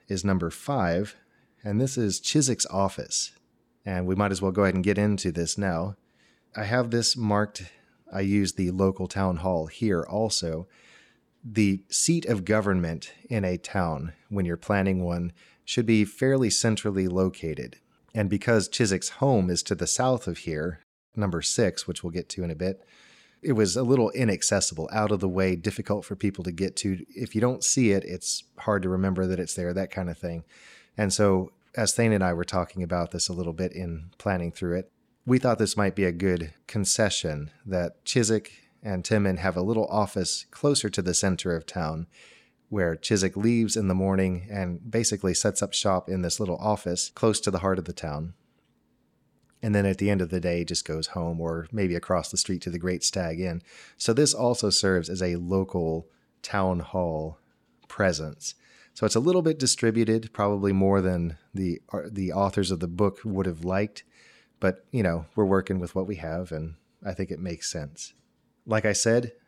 is number 5, and this is Chiswick's office. And we might as well go ahead and get into this now. I have this marked, I use the local town hall here also. The seat of government in a town, when you're planning one, should be fairly centrally located. And because Chiswick's home is to the south of here, number six, which we'll get to in a bit, it was a little inaccessible, out of the way, difficult for people to get to. If you don't see it, it's hard to remember that it's there, that kind of thing. And so, as Thane and I were talking about this a little bit in planning through it, we thought this might be a good concession that Chiswick and tim and have a little office closer to the center of town, where chiswick leaves in the morning and basically sets up shop in this little office close to the heart of the town, and then at the end of the day just goes home or maybe across the street to the great stag inn. so this also serves as a local town hall presence. so it's a little bit distributed probably more than the the authors of the book would have liked, but, you know, we're working with what we have, and i think it makes sense like i said